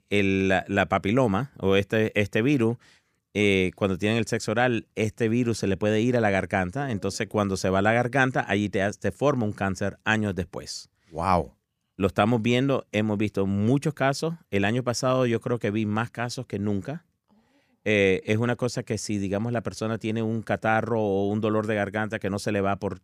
el, la, la papiloma o este, este virus, eh, cuando tiene el sexo oral, este virus se le puede ir a la garganta. entonces, cuando se va a la garganta, allí te, te forma un cáncer. años después. wow. lo estamos viendo. hemos visto muchos casos. el año pasado yo creo que vi más casos que nunca. Eh, es una cosa que si digamos la persona tiene un catarro o un dolor de garganta que no se le va por...